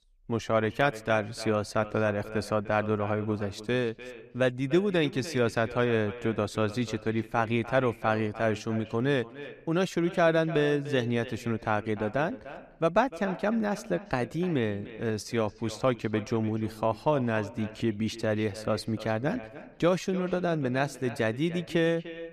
مشارکت در سیاست و در اقتصاد در دوره های گذشته و دیده بودن که سیاست های جداسازی چطوری فقیرتر و فقیرترشون میکنه اونا شروع کردن به ذهنیتشون رو تغییر دادن و بعد کم کم نسل قدیم سیاه که به جمهوری خواه نزدیکی بیشتری احساس میکردند. جاشون رو دادن به نسل جدیدی